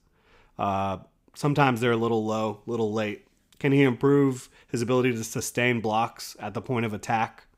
Uh, sometimes they're a little low, a little late. Can he improve his ability to sustain blocks at the point of attack?